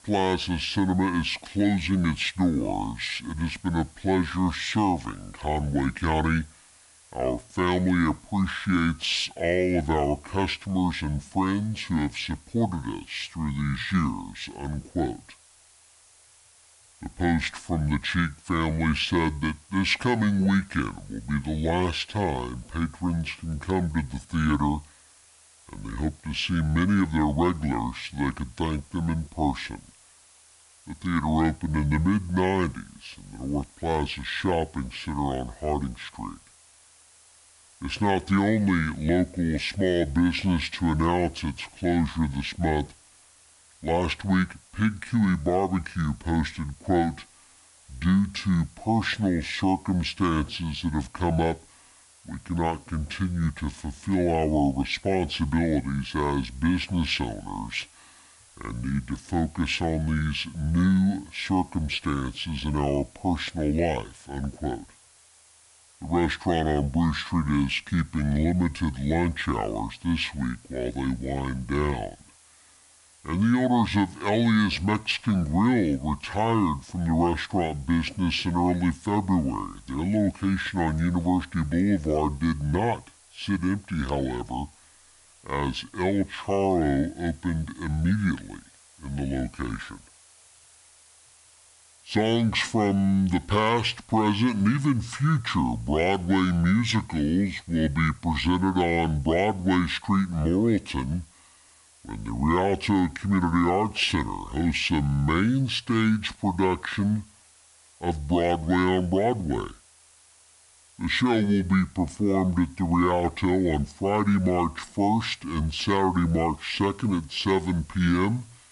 Plaza Cinema is closing its doors. It has been a pleasure serving Conway County. Our family appreciates all of our customers and friends who have supported us through these years." Unquote. The post from the Cheek family said that this coming weekend will be the last time patrons can come to the theater, and they hope to see many of their regulars so they could thank them in person. The theater opened in the mid 90s in the North Plaza Shopping Center on Harding Street. It's not the only local small business to announce its closure this month. Last week, Pig Barbecue posted, quote, Due to personal circumstances that have come up, we cannot continue to fulfill our responsibilities as business owners and need to focus on these new circumstances in our personal life unquote the restaurant on bruce street is keeping limited lunch hours this week while they wind down and the owners of elias mexican grill retired from the restaurant business in early february their location on university boulevard did not sit empty however as el charo opened immediately in the location. songs from the past present and even future broadway musicals will be presented on broadway street in moralton. When the Rialto Community Arts Center hosts a main stage production of Broadway on Broadway. The show will be performed at the Rialto on Friday, March 1st and Saturday, March 2nd at 7 p.m.